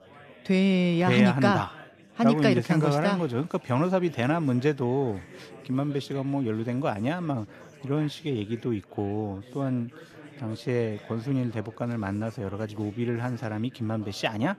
돼야, 돼야 하니까. 한다. 하니까 이렇게 한한 거죠. 그러니까 변호사비 대란 문제도 김만배 씨가 뭐 연루된 거 아니야? 막 이런 식의 얘기도 있고, 또한 당시에 권순일 대법관을 만나서 여러 가지 로비를 한 사람이 김만배 씨 아니야?